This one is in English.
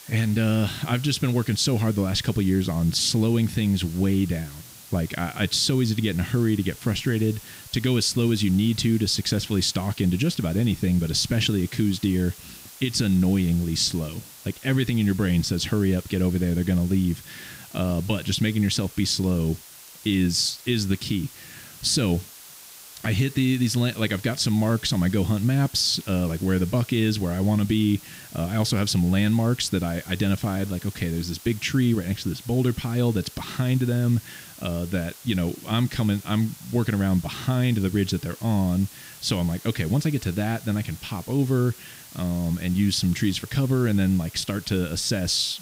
And uh, I've just been working so hard the last couple years on slowing things way down. Like I, it's so easy to get in a hurry, to get frustrated, to go as slow as you need to to successfully stalk into just about anything, but especially a coos deer, it's annoyingly slow. Like everything in your brain says, "Hurry up, get over there, they're gonna leave," uh, but just making yourself be slow is is the key. So. I hit the, these like I've got some marks on my go hunt maps, uh, like where the buck is, where I want to be. Uh, I also have some landmarks that I identified, like okay, there's this big tree right next to this boulder pile that's behind them. Uh, that you know I'm coming, I'm working around behind the ridge that they're on. So I'm like, okay, once I get to that, then I can pop over um, and use some trees for cover, and then like start to assess,